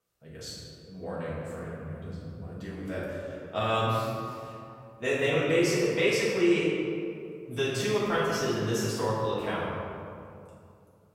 i guess warning for anyone who doesn't want to deal with that um, they, they would basically basically the two apprentices in this historical account